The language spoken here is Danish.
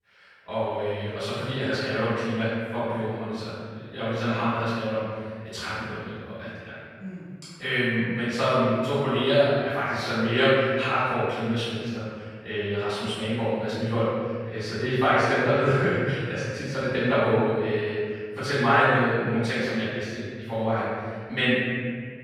Og, øh, og så fordi jeg havde skrevet om klima for byrummerne så jeg var ligesom ham der havde skrevet om øh, træbyggeri og alt det der mm. øhm, men så mine to kolleger er faktisk sådan mere hardcore klimasjournalister øh, Rasmus Svaneborg og Mads Nyvold øh, så det er I faktisk dem der ved altså tit så er det dem der må øh, fortælle mig noget, nogle ting som jeg ikke vidste i, i forvejen men